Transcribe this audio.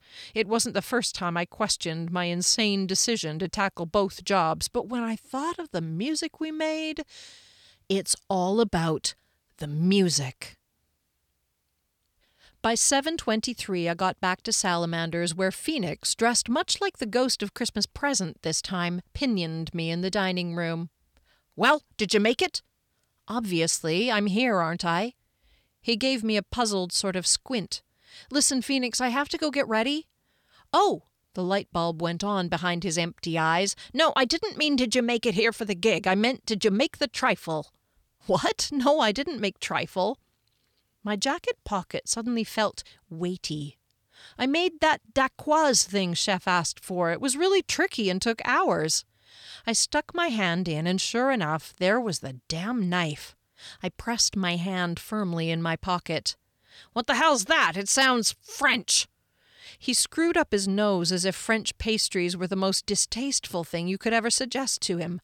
It wasn't the first time I questioned my insane decision to tackle both jobs, but when I thought of the music we made, it's all about the music. By seven twenty three, I got back to Salamander's, where Phoenix, dressed much like the ghost of Christmas present this time, pinioned me in the dining room. Well, did you make it? Obviously, I'm here, aren't I? He gave me a puzzled sort of squint. Listen, Phoenix, I have to go get ready. Oh, the light bulb went on behind his empty eyes. No, I didn't mean did you make it here for the gig? I meant did you make the trifle? What? No, I didn't make trifle. My jacket pocket suddenly felt weighty. I made that dacquoise thing Chef asked for. It was really tricky and took hours. I stuck my hand in and sure enough there was the damn knife. I pressed my hand firmly in my pocket. What the hell's that? It sounds French. He screwed up his nose as if French pastries were the most distasteful thing you could ever suggest to him.